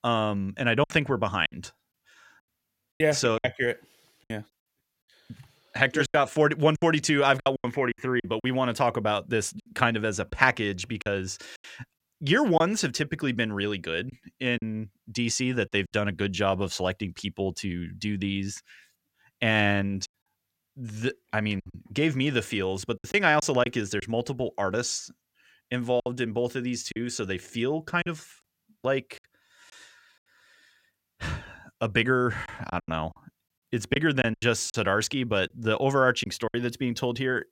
Um, and I don't think we're behind. Yeah. So accurate. Yeah. Hector's got 40, 142. I've got 143. But we want to talk about this kind of as a package because year ones have typically been really good in DC that they've done a good job of selecting people to do these. And the, I mean, gave me the feels. But the thing I also like is there's multiple artists. Involved in both of these two, so they feel kind of like a bigger. I don't know. It's bigger than just Sadarsky, but the overarching story that's being told here.